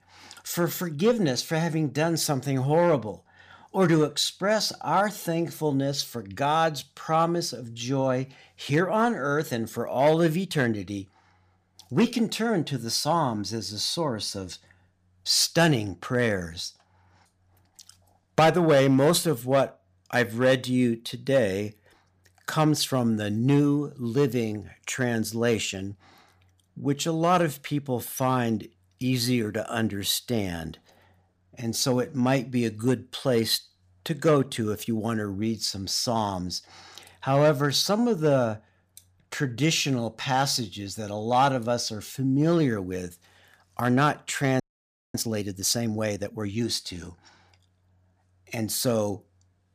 for forgiveness for having done something horrible, or to express our thankfulness for God's promise of joy here on earth and for all of eternity, we can turn to the Psalms as a source of stunning prayers. By the way, most of what I've read to you today comes from the New Living Translation, which a lot of people find easier to understand. And so it might be a good place to go to if you want to read some Psalms. However, some of the traditional passages that a lot of us are familiar with are not translated the same way that we're used to. And so